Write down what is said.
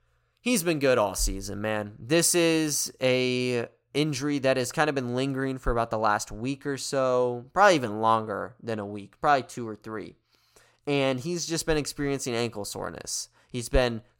he's been good all season, man. This is a injury that has kind of been lingering for about the last week or so, probably even longer than a week, probably two or three. And he's just been experiencing ankle soreness. He's been